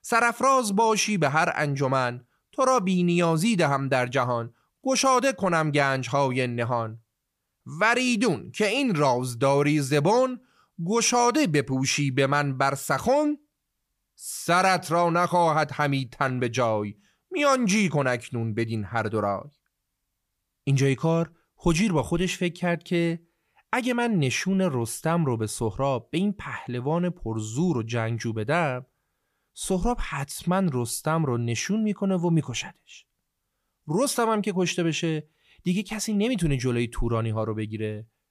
سرفراز باشی به هر انجمن تو را بینیازی دهم در جهان گشاده کنم گنجهای نهان وریدون که این رازداری زبان گشاده بپوشی به من بر سخون سرت را نخواهد همی تن به جایی میانجی کن اکنون بدین هر دو اینجای کار خجیر با خودش فکر کرد که اگه من نشون رستم رو به سهراب به این پهلوان پرزور و جنگجو بدم سهراب حتما رستم رو نشون میکنه و میکشدش رستم هم که کشته بشه دیگه کسی نمیتونه جلوی تورانی ها رو بگیره